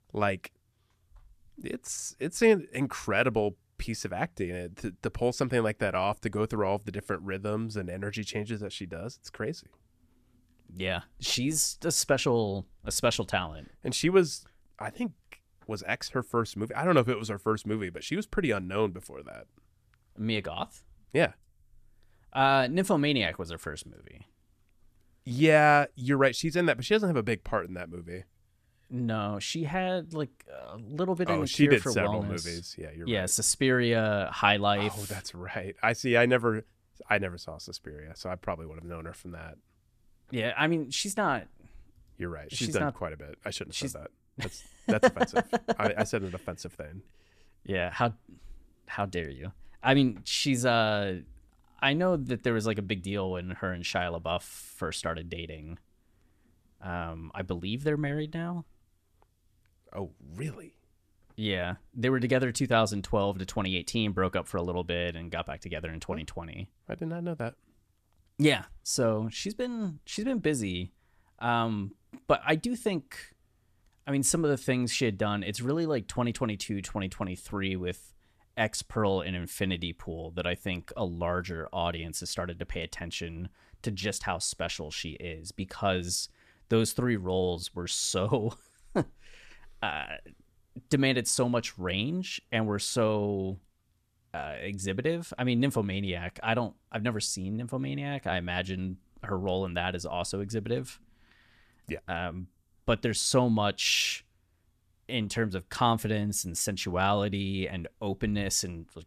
like it's it's an incredible piece of acting. To, to pull something like that off, to go through all of the different rhythms and energy changes that she does, it's crazy. Yeah, she's a special a special talent. And she was, I think, was X her first movie. I don't know if it was her first movie, but she was pretty unknown before that. Mia Goth. Yeah, uh, Nymphomaniac was her first movie. Yeah, you're right. She's in that, but she doesn't have a big part in that movie. No, she had like a little bit. Oh, in the she did for several wellness. movies. Yeah, you're. Yeah, right. Suspiria, High Life. Oh, that's right. I see. I never, I never saw Suspiria, so I probably would have known her from that. Yeah, I mean, she's not. You're right. She's, she's done not, quite a bit. I shouldn't say that. That's that's offensive. I, I said an offensive thing. Yeah how how dare you i mean she's uh i know that there was like a big deal when her and shia labeouf first started dating um i believe they're married now oh really yeah they were together 2012 to 2018 broke up for a little bit and got back together in 2020 i did not know that yeah so she's been she's been busy um but i do think i mean some of the things she had done it's really like 2022 2023 with X Pearl and Infinity Pool, that I think a larger audience has started to pay attention to just how special she is because those three roles were so uh, demanded so much range and were so uh, exhibitive. I mean, Nymphomaniac, I don't, I've never seen Nymphomaniac. I imagine her role in that is also exhibitive. Yeah. Um, but there's so much. In terms of confidence and sensuality and openness and